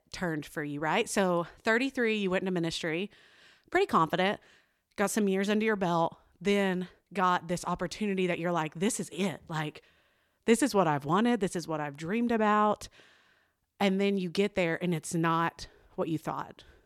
turned for you, right? So, 33, you went into ministry, pretty confident, got some years under your belt, then got this opportunity that you're like, "This is it," like. This is what I've wanted. This is what I've dreamed about. And then you get there and it's not what you thought.